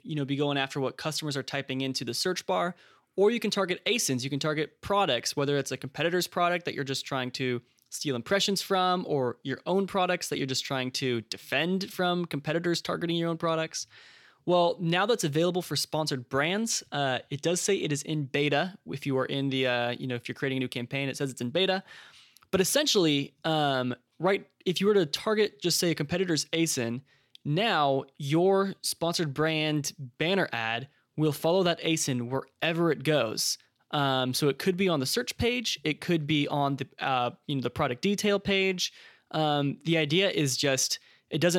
you know be going after what customers are typing into the search bar, or you can target ASINs. You can target products, whether it's a competitor's product that you're just trying to steal impressions from, or your own products that you're just trying to defend from competitors targeting your own products. Well, now that's available for sponsored brands. Uh, it does say it is in beta. If you are in the uh, you know if you're creating a new campaign, it says it's in beta. But essentially, um, right, if you were to target, just say, a competitor's ASIN, now your sponsored brand banner ad will follow that ASIN wherever it goes. Um, so it could be on the search page, it could be on the uh, you know the product detail page. Um, the idea is just it